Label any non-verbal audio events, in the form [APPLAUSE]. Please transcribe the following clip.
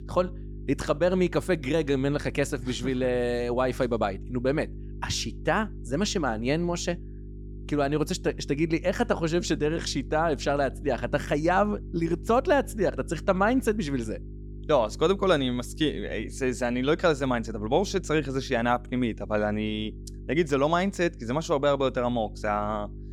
יכול [LAUGHS] להתחבר מקפה גרג אם אין לך כסף בשביל ווי-פיי uh, [ÖZ EVERYWHERE] בבית. נו באמת, השיטה, זה מה שמעניין משה? כאילו אני רוצה שתגיד לי איך אתה חושב שדרך שיטה אפשר להצליח? אתה חייב לרצות להצליח, אתה צריך את המיינדסט בשביל זה. לא, אז קודם כל אני מסכים, אני לא אקרא לזה מיינדסט, אבל ברור שצריך איזושהי הנעה פנימית, אבל אני... נגיד זה לא מיינדסט כי זה משהו הרבה הרבה יותר עמוק, זה